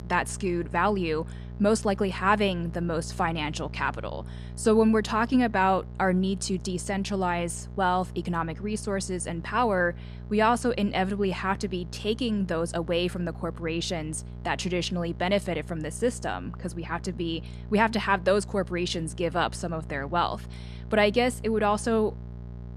that skewed value most likely having the most financial capital. So when we're talking about our need to decentralize wealth, economic resources and power, we also inevitably have to be taking those away from the corporations that traditionally benefited from the system because we have to be we have to have those corporations give up some of their wealth. But I guess it would also